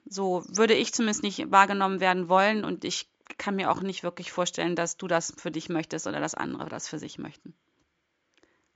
So würde ich zumindest nicht wahrgenommen werden wollen und ich kann mir auch nicht wirklich vorstellen, dass du das für dich möchtest oder dass andere das für sich möchten.